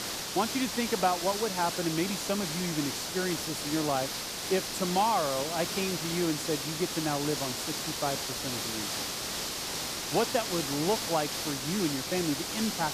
I want you to think about what would happen and maybe some of you even experienced this in your life if tomorrow i came to you and said you get to now live on 65% of your income what that would look like for you and your family the